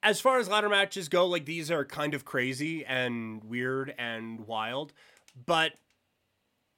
As far as ladder matches go, like these are kind of crazy and weird and wild, but.